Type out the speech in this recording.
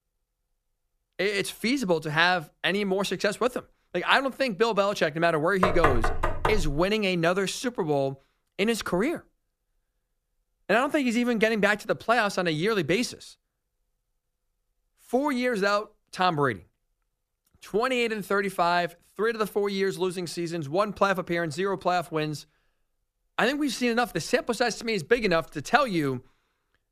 it's feasible to have any more success with him. Like, I don't think Bill Belichick, no matter where he goes, is winning another Super Bowl in his career. And I don't think he's even getting back to the playoffs on a yearly basis. Four years out, Tom Brady. 28 and 35, three to the four years losing seasons, one playoff appearance, zero playoff wins. I think we've seen enough. The sample size to me is big enough to tell you